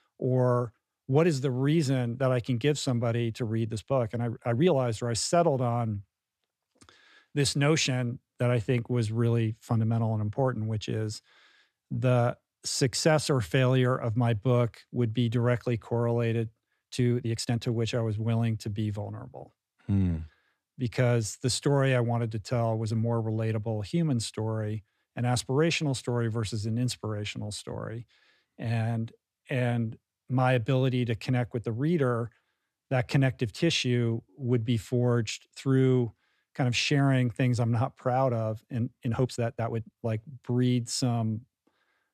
or what is the reason that i can give somebody to read this book and i i realized or i settled on this notion that i think was really fundamental and important which is the success or failure of my book would be directly correlated to the extent to which i was willing to be vulnerable hmm. because the story i wanted to tell was a more relatable human story an aspirational story versus an inspirational story and and my ability to connect with the reader that connective tissue would be forged through Kind of sharing things I'm not proud of, in, in hopes that that would like breed some